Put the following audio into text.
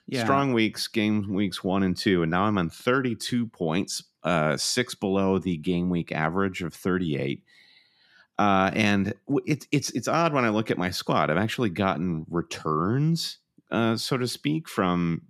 yeah. strong weeks, game weeks one and two, and now I'm on 32 points, uh, six below the game week average of 38. Uh, and it's it's it's odd when I look at my squad. I've actually gotten returns, uh, so to speak, from